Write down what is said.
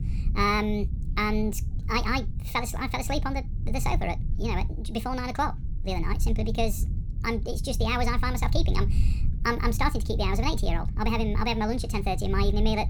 um, and i I fell asleep, I fell asleep on the the sofa at you know at before nine o'clock the other night simply because i'm it 's just the hours I find myself keeping i 'm I'm I'm starting to keep the hours of an eighty-year-old. I'll be having I'll be having my lunch at ten thirty and my evening meal at